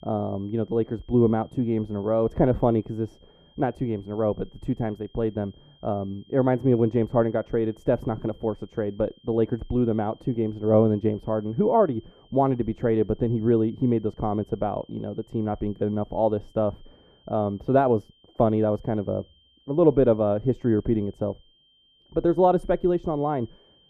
you know, the Lakers blew him out two games in a row. It's kind of funny because this, not two games in a row, but the two times they played them. Um, it reminds me of when James Harden got traded. Steph's not going to force a trade, but the Lakers blew them out two games in a row, and then James Harden, who already wanted to be traded, but then he really he made those comments about you know the team not being good enough, all this stuff. Um, so that was funny. That was kind of a a little bit of a history repeating itself. But there's a lot of speculation online